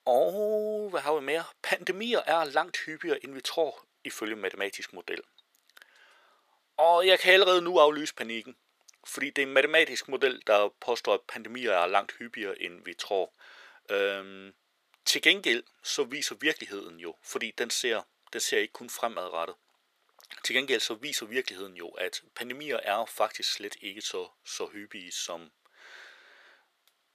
Og hvad har vi mere? Pandemier er langt hyppigere, end vi tror, ifølge matematisk model. Og jeg kan allerede nu aflyse panikken, fordi det er en matematisk model, der påstår, at pandemier er langt hyppigere, end vi tror. Øhm, til gengæld så viser virkeligheden jo, fordi den ser, den ser ikke kun fremadrettet. Til gengæld så viser virkeligheden jo, at pandemier er faktisk slet ikke så, så hyppige, som,